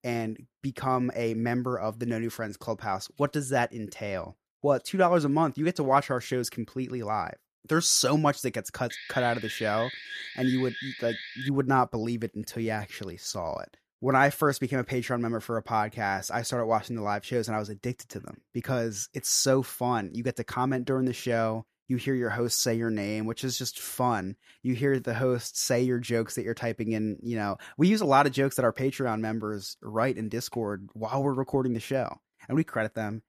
and become a member of the No new Friends Clubhouse. What does that entail? Well, at two dollars a month, you get to watch our shows completely live. There's so much that gets cut cut out of the show, and you would like you would not believe it until you actually saw it. When I first became a Patreon member for a podcast, I started watching the live shows and I was addicted to them because it's so fun. You get to comment during the show, you hear your host say your name, which is just fun. You hear the host say your jokes that you're typing in, you know. We use a lot of jokes that our Patreon members write in Discord while we're recording the show and we credit them.